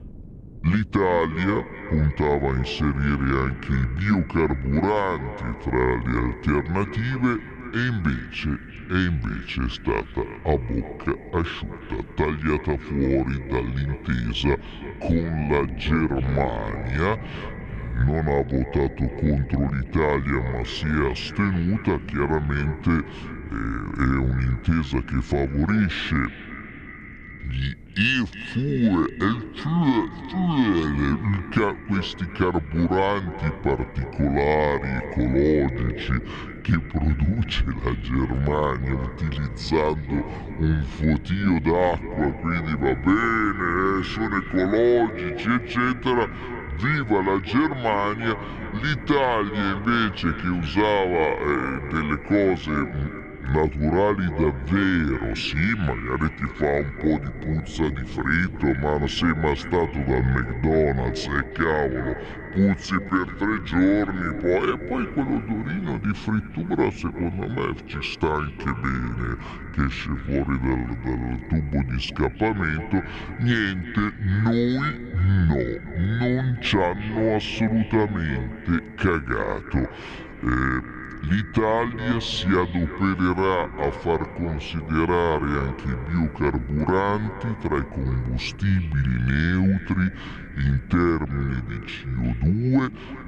L'Italia puntava a inserire anche i biocarburanti tra le alternative e invece è invece stata a bocca asciutta, tagliata fuori dall'intesa con la Germania. Non ha votato contro l'Italia ma si è astenuta, chiaramente è, è un'intesa che favorisce. Gli fue, questi carburanti particolari ecologici che produce la Germania utilizzando un fotio d'acqua, quindi va bene, eh, sono ecologici, eccetera. Viva la Germania! L'Italia invece, che usava eh, delle cose m- naturali, davvero: sì, magari ti fa un po' di puzza di fritto, ma sei stato dal McDonald's, e eh, cavolo, puzzi per tre giorni. Poi, e poi quell'odorino di frittura, secondo me ci sta anche bene che esce fuori dal, dal tubo di scatoletta niente noi no non ci hanno assolutamente cagato eh... L'Italia si adopererà a far considerare anche i biocarburanti tra i combustibili neutri in termini di CO2